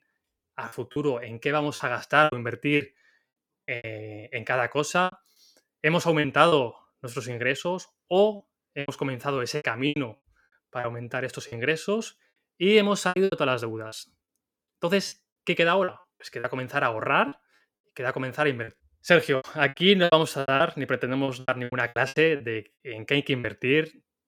a futuro en qué vamos a gastar o invertir eh, en cada cosa. Hemos aumentado nuestros ingresos o hemos comenzado ese camino para aumentar estos ingresos y hemos salido de todas las deudas. Entonces, ¿qué queda ahora? Pues queda comenzar a ahorrar, queda comenzar a invertir. Sergio, aquí no vamos a dar ni pretendemos dar ninguna clase de en qué hay que invertir.